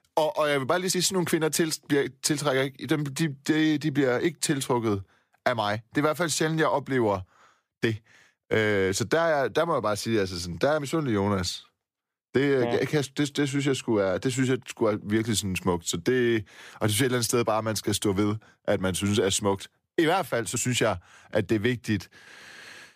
Og, og jeg vil bare lige sige, så sådan nogle kvinder tils, bliver, tiltrækker ikke... De, de, de bliver ikke tiltrukket af mig. Det er i hvert fald sjældent, jeg oplever det. Øh, så der, er, der må jeg bare sige, altså sådan, der er misundelig Jonas. Det, ja. jeg, det, det, synes jeg skulle være, det synes jeg skulle virkelig sådan smukt. Så det, og det er et eller andet sted bare, man skal stå ved, at man synes, det er smukt. I hvert fald, så synes jeg, at det er vigtigt,